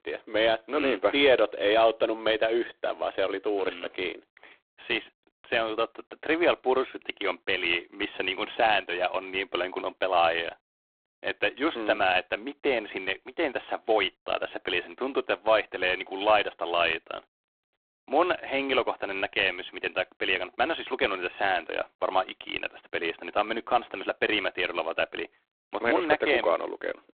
Meidän mm-hmm. tiedot ei auttanut meitä yhtään, vaan se oli tuurista mm-hmm. kiinni. Siis se on totta, että Trivial Bullshittikin on peli, missä niin kun sääntöjä on niin paljon kuin on pelaajia. Että just mm. tämä, että miten, sinne, miten tässä voittaa tässä pelissä, niin tuntuu, että vaihtelee niin kuin laidasta laitaan. Mun henkilökohtainen näkemys, miten tämä peli on, mä en ole siis lukenut niitä sääntöjä varmaan ikinä tästä pelistä, niin tämä on mennyt kanssa tämmöisellä perimätiedolla vaan tämä peli. Mutta mä mun en usko, näkem- että kukaan on lukenut.